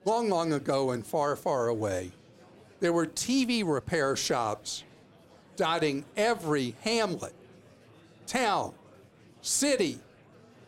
Long, long ago and far, far away, there were TV repair shops dotting every hamlet, town, city